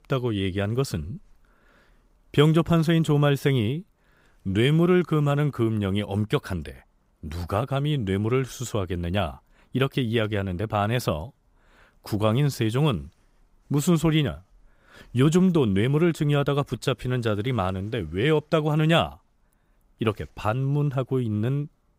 얘기한 것은 병조판서인 조말생이 뇌물을 금하는 금령이 엄격한데 누가 감히 뇌물을 수수하겠느냐 이렇게 이야기하는데 반해서. 국강인 세종은 무슨 소리냐 요즘도 뇌물을 증여하다가 붙잡히는 자들이 많은데 왜 없다고 하느냐 이렇게 반문하고 있는